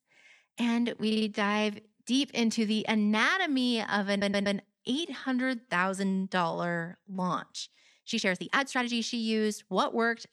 And we dive deep into the anatomy of an $800,000 launch. She shares the ad strategy she used, what worked